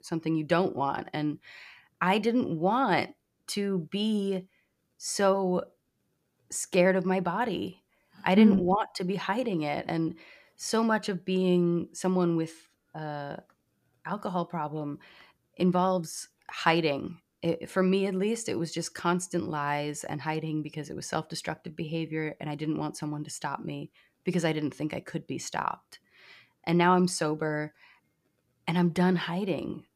something you don't want and i didn't want to be so scared of my body mm-hmm. i didn't want to be hiding it and so much of being someone with a alcohol problem involves hiding it, for me at least it was just constant lies and hiding because it was self-destructive behavior and I didn't want someone to stop me because I didn't think I could be stopped and now I'm sober and I'm done hiding